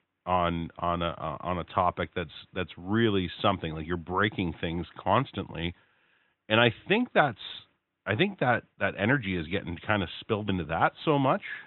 on on a on a topic that's that's really something. Like you're breaking things constantly, and I think that's. I think that, that energy is getting kind of spilled into that so much